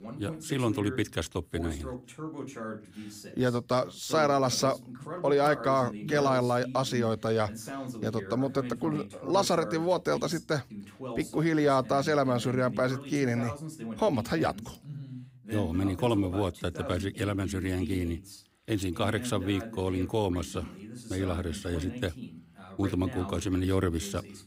Ja silloin tuli pitkä stoppi näihin. Ja tota, sairaalassa oli aikaa kelailla asioita ja ja totta, mutta että kun Lasaretin vuoteelta sitten pikkuhiljaa taas elämän pääsit kiinni, niin hommathan jatko. Joo, meni kolme vuotta, että pääsin elämän kiinni. Ensin kahdeksan viikkoa olin koomassa Meilahdessa ja sitten muutama kuukausi meni Jorvissa.